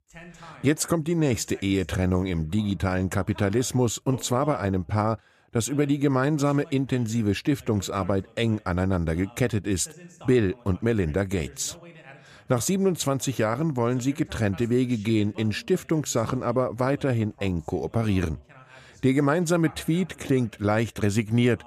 Jetzt kommt die nächste Ehetrennung im digitalen Kapitalismus und zwar bei einem Paar, das über die gemeinsame intensive Stiftungsarbeit eng aneinander gekettet ist, Bill und Melinda Gates. Nach 27 Jahren wollen sie getrennte Wege gehen, in Stiftungssachen aber weiterhin eng kooperieren. Der gemeinsame Tweet klingt leicht resigniert.